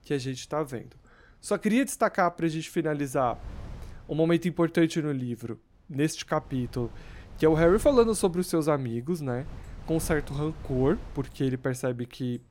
que a gente tá vendo. Só queria destacar para a gente finalizar um momento importante no livro, neste capítulo, que é o Harry falando sobre os seus amigos, né? Com certo rancor, porque ele percebe que